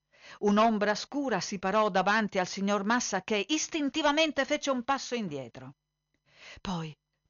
Un'ombra scura si parò davanti al signor Massa, che istintivamente fece un passo indietro. Poi,